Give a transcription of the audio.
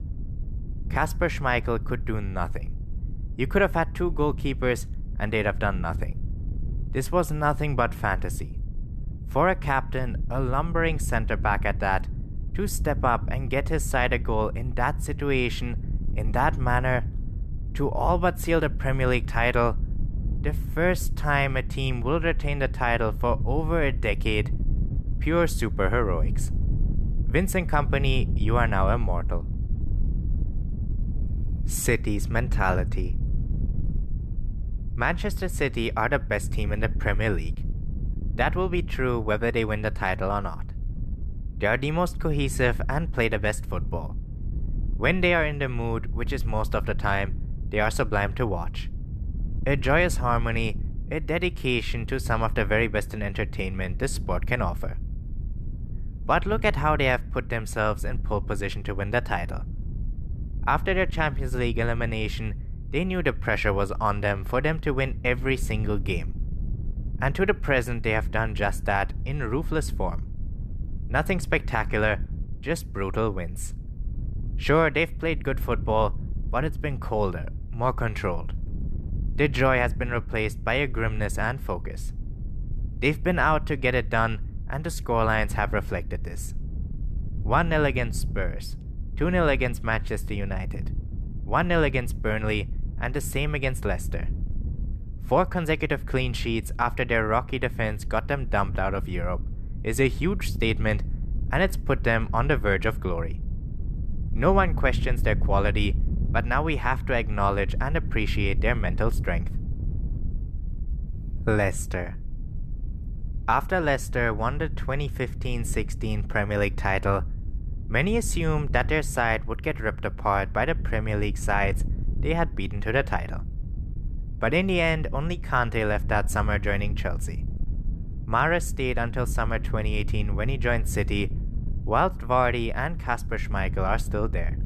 casper schmeichel could do nothing you could have had two goalkeepers and they'd have done nothing. This was nothing but fantasy. For a captain, a lumbering centre back at that, to step up and get his side a goal in that situation, in that manner, to all but seal the Premier League title, the first time a team will retain the title for over a decade, pure superheroics. Vince and company, you are now immortal. City's mentality. Manchester City are the best team in the Premier League. That will be true whether they win the title or not. They are the most cohesive and play the best football. When they are in the mood, which is most of the time, they are sublime to watch. A joyous harmony, a dedication to some of the very best in entertainment this sport can offer. But look at how they have put themselves in pole position to win the title. After their Champions League elimination, they knew the pressure was on them for them to win every single game. And to the present, they have done just that in ruthless form. Nothing spectacular, just brutal wins. Sure, they've played good football, but it's been colder, more controlled. Their joy has been replaced by a grimness and focus. They've been out to get it done, and the scorelines have reflected this. 1 0 against Spurs, 2 0 against Manchester United, 1 0 against Burnley, and the same against Leicester. Four consecutive clean sheets after their rocky defense got them dumped out of Europe is a huge statement and it's put them on the verge of glory. No one questions their quality, but now we have to acknowledge and appreciate their mental strength. Leicester After Leicester won the 2015 16 Premier League title, many assumed that their side would get ripped apart by the Premier League sides they had beaten to the title. But in the end, only Kante left that summer joining Chelsea. Mahrez stayed until summer 2018 when he joined City, whilst Vardy and Kasper Schmeichel are still there.